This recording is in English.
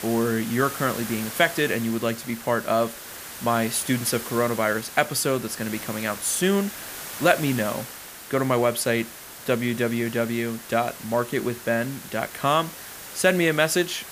or you're currently being affected and you would like to be part of my students of coronavirus episode that's going to be coming out soon. Let me know. Go to my website, www.marketwithben.com. Send me a message